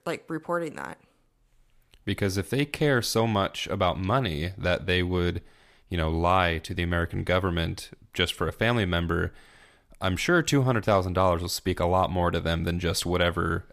like reporting that because if they care so much about money that they would you know lie to the american government just for a family member I'm sure two hundred thousand dollars will speak a lot more to them than just whatever